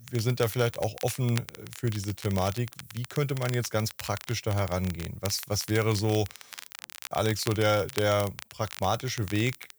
wir sind da vielleicht auch offen für diese Thematik. Wie könnte man jetzt ganz praktisch da herangehen? Was, was wäre so, Alex, so der, der pragmatische Weg,